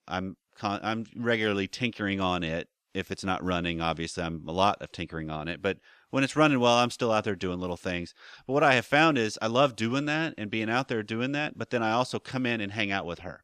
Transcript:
i'm con- i'm regularly tinkering on it if it's not running obviously i'm a lot of tinkering on it but when it's running well, I'm still out there doing little things. But what I have found is I love doing that and being out there doing that. But then I also come in and hang out with her.